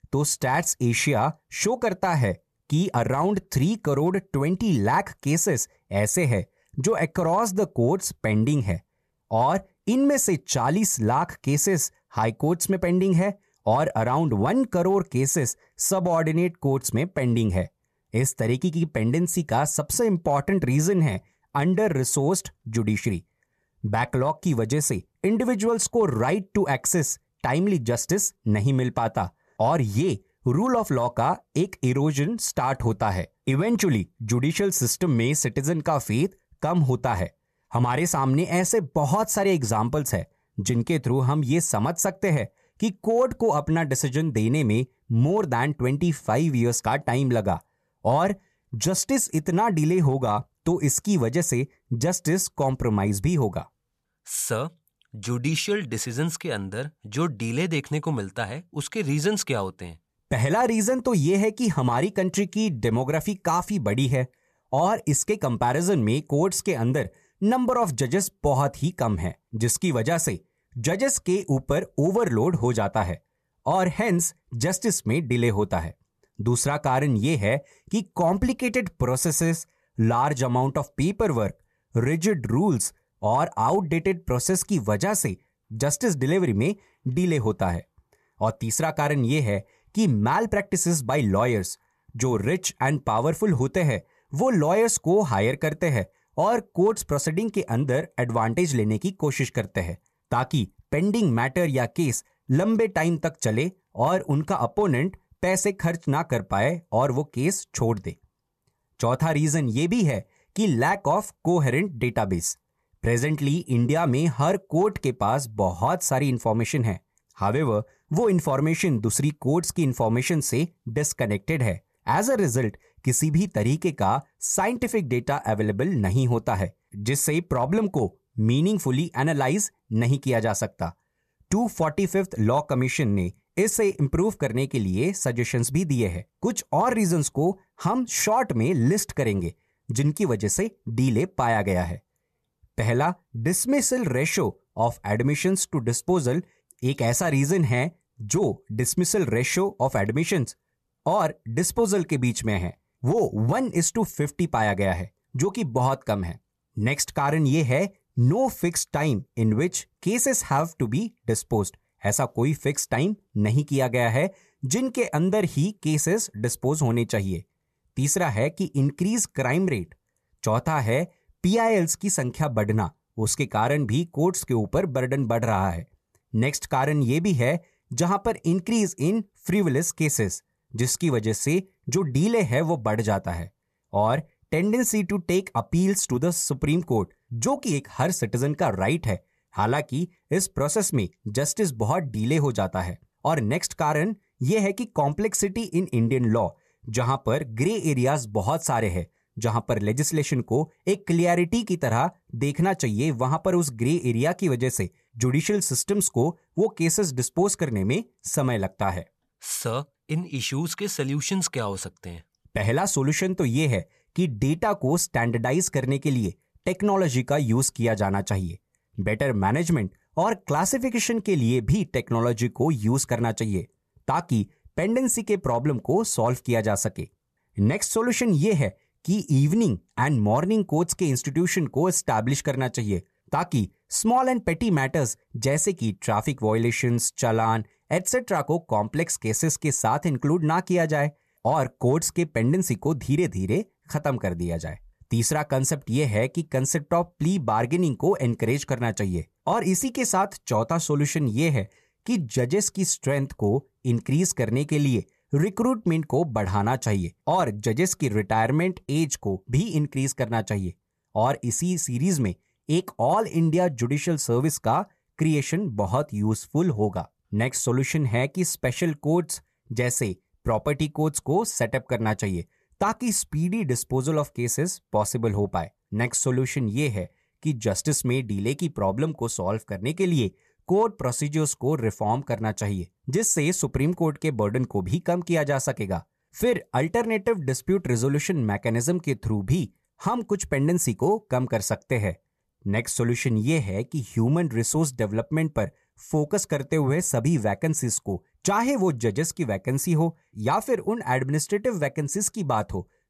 तो stats Asia show करता है कि around three crore twenty lakh cases ऐसे हैं जो अक्रॉस द कोर्ट्स पेंडिंग है और इनमें से चालीस लाख केसेस हाई कोर्ट्स में पेंडिंग है और अराउंड वन करोड़ केसेस सब ऑर्डिनेट में पेंडिंग है इस तरीके की पेंडेंसी का सबसे इंपॉर्टेंट रीजन है अंडर रिसोर्स जुडिशरी बैकलॉग की वजह से इंडिविजुअल्स को right to access timely justice नहीं मिल पाता और ये रूल ऑफ लॉ का एक इरोजन स्टार्ट होता है ज्यूडिशियल सिस्टम में सिटीजन का फेथ कम होता है हमारे सामने ऐसे बहुत सारे एग्जांपल्स हैं जिनके थ्रू हम ये समझ सकते हैं कि कोर्ट को अपना डिसीजन देने में मोर देन ट्वेंटी फाइव का टाइम लगा और जस्टिस इतना डिले होगा तो इसकी वजह से जस्टिस कॉम्प्रोमाइज भी होगा सर जुडिशियल डिसीजन के अंदर जो डिले देखने को मिलता है उसके रीजन क्या होते हैं पहला रीजन तो यह है कि हमारी कंट्री की डेमोग्राफी काफी बड़ी है और इसके कंपैरिज़न में कोर्ट्स के अंदर नंबर ऑफ जजेस बहुत ही कम है जिसकी वजह से जजेस के ऊपर ओवरलोड हो जाता है और हेंस जस्टिस में डिले होता है दूसरा कारण यह है कि complicated processes large amount of paper work rigid rules और आउटडेटेड प्रोसेस की वजह से जस्टिस डिलीवरी में डिले होता है और तीसरा कारण यह है कि मैल प्रैक्टिस बाई लॉयर्स जो रिच एंड पावरफुल होते हैं वो लॉयर्स को हायर करते हैं और कोर्ट्स प्रोसीडिंग के अंदर एडवांटेज लेने की कोशिश करते हैं ताकि पेंडिंग मैटर या केस लंबे टाइम तक चले और उनका अपोनेंट पैसे खर्च ना कर पाए और वो केस छोड़ दे चौथा रीजन यह भी है कि lack of coherent database presently India में हर कोर्ट के पास बहुत सारी इंफॉर्मेशन है हावे वो इंफॉर्मेशन दूसरी कोर्ट की इंफॉर्मेशन से डिस्कनेक्टेड है एज अ रिजल्ट किसी भी तरीके का साइंटिफिक डेटा अवेलेबल नहीं होता है जिससे प्रॉब्लम को मीनिंगफुली एनालाइज नहीं किया जा सकता to forty fifth law commission ने इसे इंप्रूव करने के लिए सजेशन भी दिए हैं। कुछ और रीजन को हम शॉर्ट में लिस्ट करेंगे जिनकी वजह से डीले पाया गया है पहला dismissal ratio of admissions to disposal एक ऐसा रीजन है जो डिसमिसल रेशो ऑफ एडमिशंस और डिस्पोजल के बीच में है वो वन इज टू फिफ्टी पाया गया है जो कि बहुत कम है नेक्स्ट कारण ये है no fix time in which cases have to be disposed ऐसा कोई फिक्स टाइम नहीं किया गया है जिनके अंदर ही केसेस डिस्पोज होने चाहिए तीसरा है कि इंक्रीज क्राइम रेट चौथा है पी की संख्या बढ़ना उसके कारण भी कोर्ट्स के ऊपर बर्डन बढ़ रहा है नेक्स्ट कारण ये भी है जहां पर इंक्रीज इन फ्रीविलस केसेस जिसकी वजह से जो डीले है वो बढ़ जाता है और tendency to take appeals to the supreme court जो कि एक हर सिटीजन का राइट right है हालांकि इस प्रोसेस में जस्टिस बहुत डीले हो जाता है और नेक्स्ट कारण यह है कि कॉम्प्लेक्सिटी इन इंडियन लॉ जहां पर ग्रे एरियाज बहुत सारे हैं जहां पर लेजिस्लेशन को एक क्लियरिटी की तरह देखना चाहिए वहां पर उस ग्रे एरिया की वजह से जुडिशियल सिस्टम्स को वो केसेस डिस्पोज करने में समय लगता है Sir, इन इश्यूज के क्या हो सकते हैं पहला सोल्यूशन तो है कि डेटा को स्टैंडर्डाइज करने के लिए टेक्नोलॉजी का यूज किया जाना चाहिए बेटर मैनेजमेंट और क्लासिफिकेशन के लिए भी टेक्नोलॉजी को यूज करना चाहिए ताकि पेंडेंसी के प्रॉब्लम को सॉल्व किया जा सके नेक्स्ट सॉल्यूशन ये है कि इवनिंग एंड मॉर्निंग कोर्ट्स के इंस्टीट्यूशन को करना चाहिए ताकि स्मॉल एंड पेटी मैटर्स जैसे कि ट्रैफिक वायोलेशन चलान एटसेट्रा को कॉम्प्लेक्स केसेस के साथ इंक्लूड ना किया जाए और कोर्ट्स के पेंडेंसी को धीरे धीरे खत्म कर दिया जाए तीसरा कंसेप्ट यह है कि कंसेप्ट ऑफ प्ली बार्गेनिंग को एनकरेज करना चाहिए और इसी के साथ चौथा सोल्यूशन ये है कि जजेस की स्ट्रेंथ को इनक्रीज करने के लिए रिक्रूटमेंट को बढ़ाना चाहिए और जजेस की रिटायरमेंट एज को भी इंक्रीस करना चाहिए और इसी सीरीज में एक ऑल इंडिया जुडिशियल सर्विस का क्रिएशन बहुत यूजफुल होगा नेक्स्ट सॉल्यूशन है कि स्पेशल कोर्ट्स जैसे प्रॉपर्टी कोर्ट्स को सेटअप करना चाहिए ताकि speedy disposal of cases possible हो पाए नेक्स्ट सॉल्यूशन ये है कि जस्टिस में डिले की प्रॉब्लम को सॉल्व करने के लिए कोर्ट प्रोसीजर्स को रिफॉर्म करना चाहिए जिससे सुप्रीम कोर्ट के बर्डन को भी कम किया जा सकेगा फिर alternative dispute resolution next solution ये है कि ह्यूमन रिसोर्स डेवलपमेंट पर फोकस करते हुए सभी वैकेंसीज को चाहे वो जजेस की वैकेंसी हो या फिर उन एडमिनिस्ट्रेटिव वैकेंसीज की बात हो